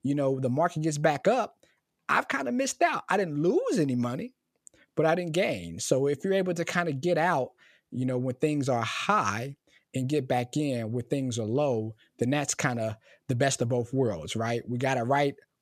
you know the market gets back up, I've kind of missed out. I didn't lose any money, but I didn't gain. So if you're able to kind of get out, you know, when things are high and get back in when things are low, then that's kind of the best of both worlds, right? We got it right